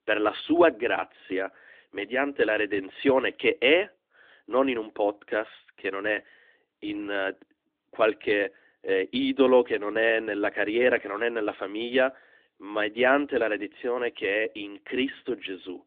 per la sua grazia, mediante la redenzione che è, non in un podcast, che non è in qualche eh, idolo, che non è nella carriera, che non è nella famiglia. Ma mediante la redizione che è in Cristo Gesù.